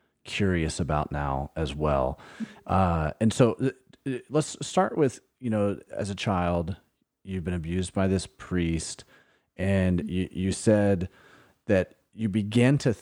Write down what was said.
curious about now as well mm-hmm. uh, and so th- th- let's start with you know as a child you've been abused by this priest and mm-hmm. you, you said that you began to